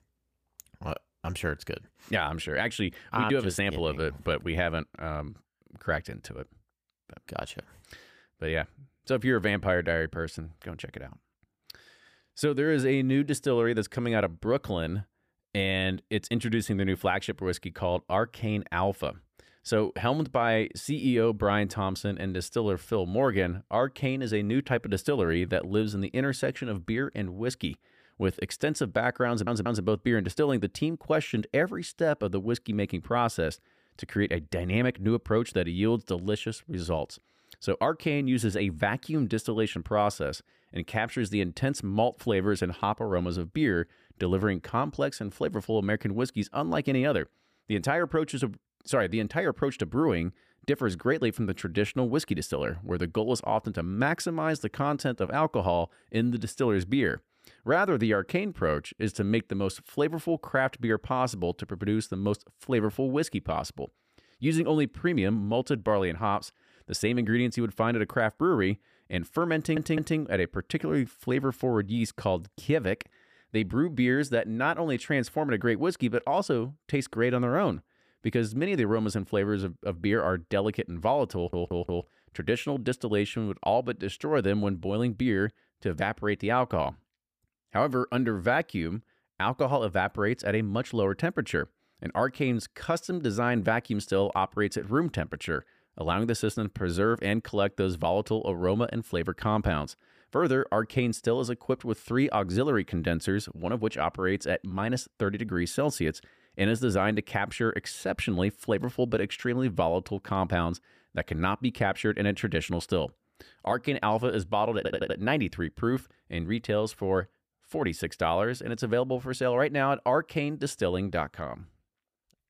well, i'm sure it's good yeah i'm sure actually we I'm do have a sample kidding. of it but we haven't um, cracked into it but, gotcha but yeah so if you're a vampire diary person go and check it out so, there is a new distillery that's coming out of Brooklyn, and it's introducing their new flagship whiskey called Arcane Alpha. So, helmed by CEO Brian Thompson and distiller Phil Morgan, Arcane is a new type of distillery that lives in the intersection of beer and whiskey. With extensive backgrounds in both beer and distilling, the team questioned every step of the whiskey making process to create a dynamic new approach that yields delicious results. So Arcane uses a vacuum distillation process and captures the intense malt flavors and hop aromas of beer, delivering complex and flavorful American whiskeys unlike any other. The entire approach sorry, the entire approach to brewing differs greatly from the traditional whiskey distiller where the goal is often to maximize the content of alcohol in the distiller's beer. Rather, the Arcane approach is to make the most flavorful craft beer possible to produce the most flavorful whiskey possible, using only premium malted barley and hops. The same ingredients you would find at a craft brewery, and fermenting at a particularly flavor-forward yeast called Kivik, they brew beers that not only transform into great whiskey but also taste great on their own. Because many of the aromas and flavors of, of beer are delicate and volatile, traditional distillation would all but destroy them when boiling beer to evaporate the alcohol. However, under vacuum, alcohol evaporates at a much lower temperature, and Arcane's custom-designed vacuum still operates at room temperature allowing the system to preserve and collect those volatile aroma and flavor compounds. Further, Arcane still is equipped with three auxiliary condensers, one of which operates at minus 30 degrees Celsius, and is designed to capture exceptionally flavorful but extremely volatile compounds that cannot be captured in a traditional still. Arcane Alpha is bottled at 93 proof and retails for $46, and it's available for sale right now at arcanedistilling.com.